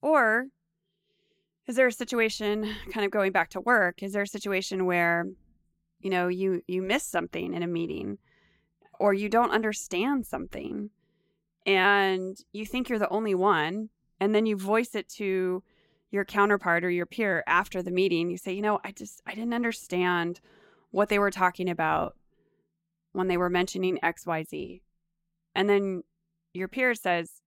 or is there a situation kind of going back to work is there a situation where you know you you miss something in a meeting or you don't understand something and you think you're the only one and then you voice it to your counterpart or your peer after the meeting you say you know I just I didn't understand what they were talking about when they were mentioning XYZ. And then your peer says,